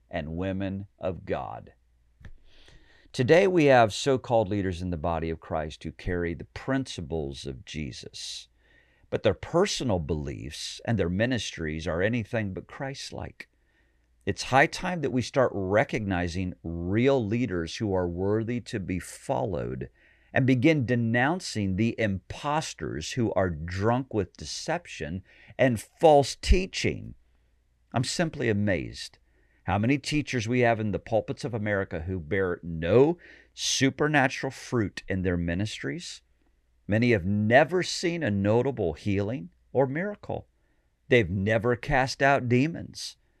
and women of God? Today we have so called leaders in the body of Christ who carry the principles of Jesus, but their personal beliefs and their ministries are anything but Christ like. It's high time that we start recognizing real leaders who are worthy to be followed and begin denouncing the imposters who are drunk with deception and false teaching. I'm simply amazed how many teachers we have in the pulpits of America who bear no supernatural fruit in their ministries. Many have never seen a notable healing or miracle. They've never cast out demons.